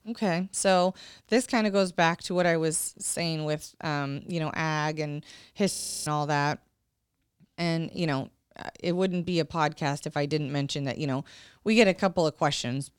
Okay. So, this kind of goes back to what I was saying with, um, you know, ag and history and all that. And, you know, it wouldn't be a podcast if I didn't mention that, you know, we get a couple of questions